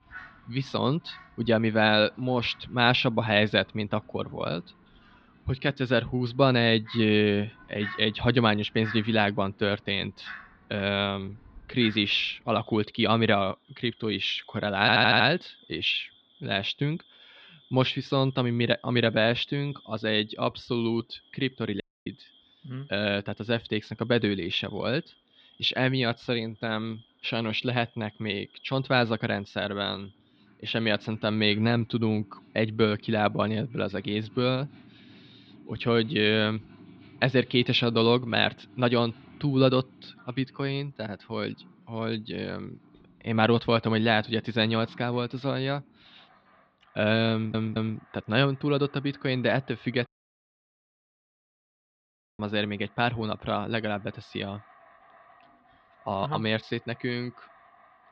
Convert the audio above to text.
viszont ugye amivel most másabb a helyzet, mint akkor volt, hogy 2020-ban egy, egy, egy hagyományos pénzügyi világban történt krízis alakult ki, amire a kripto is korrelált, és leestünk. Most viszont, amire, amire beestünk, az egy abszolút crypto-related, hmm. tehát az FTX-nek a bedőlése volt, és emiatt szerintem sajnos lehetnek még csontvázak a rendszerben, és emiatt szerintem még nem tudunk egyből kilábalni ebből az egészből. Úgyhogy ezért kétes a dolog, mert nagyon túladott a bitcoin, tehát hogy, hogy, hogy én már ott voltam, hogy lehet, hogy a 18k volt az alja, tehát nagyon túladott a bitcoin, de ettől függetlenül szerintem azért még egy pár hónapra legalább beteszi a a, a mércét nekünk